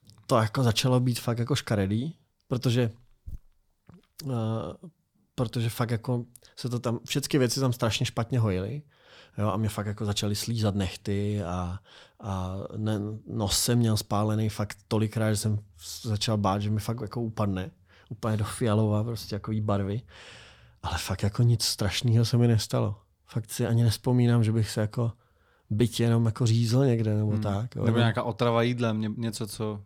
to jako začalo být fakt jako škaredý, protože protože fakt jako se to tam, všechny věci tam strašně špatně hojily jo, a mě fakt jako začaly slízat nechty a, a nos jsem měl spálený fakt tolikrát, že jsem začal bát, že mi fakt jako upadne úplně do fialova, prostě jako barvy. Ale fakt jako nic strašného se mi nestalo fakt si ani nespomínám, že bych se jako byť jenom jako řízl někde nebo hmm. tak. Nebo nějaká otrava jídlem, něco, co...